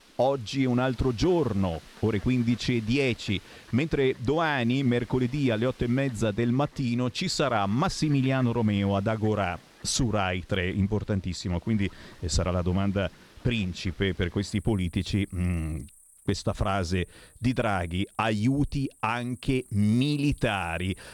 Oggi è un altro giorno, ore 15.10, mentre domani, mercoledì alle 8.30 del mattino, ci sarà Massimiliano Romeo ad Agora su Rai 3, importantissimo, quindi eh, sarà la domanda principe per questi politici mh, questa frase di Draghi, aiuti anche militari,